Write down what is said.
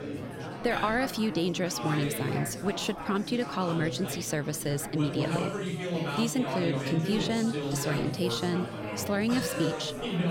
There are a few dangerous warning signs which should prompt you to call emergency services immediately. These include confusion, disorientation, slurring of speech,